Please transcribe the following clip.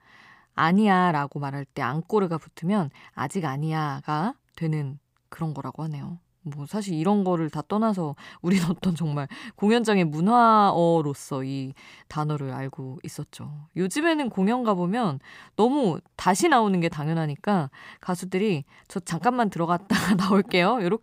아니야라고 말할 때 안꼬르가 붙으면 아직 아니야가 되는 그런 거라고 하네요. 뭐 사실 이런 거를 다 떠나서 우리는 어떤 정말 공연장의 문화어로서 이 단어를 알고 있었죠. 요즘에는 공연 가 보면 너무 다시 나오는 게 당연하니까 가수들이 저 잠깐만 들어갔다가 나올게요.